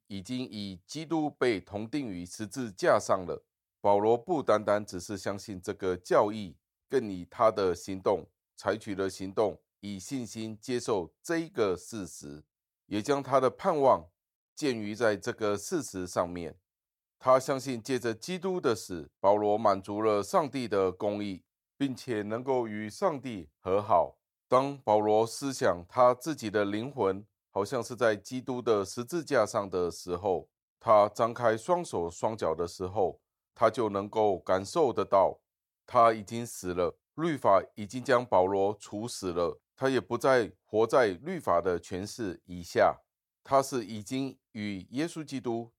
已经以基督被同定于十字架上了。保罗不单单只是相信这个教义，更以他的行动采取了行动，以信心接受这个事实。也将他的盼望建于在这个事实上面。他相信，借着基督的死，保罗满足了上帝的公义，并且能够与上帝和好。当保罗思想他自己的灵魂好像是在基督的十字架上的时候，他张开双手双脚的时候，他就能够感受得到他已经死了。律法已经将保罗处死了，他也不再活在律法的权势以下。他是已经与耶稣基督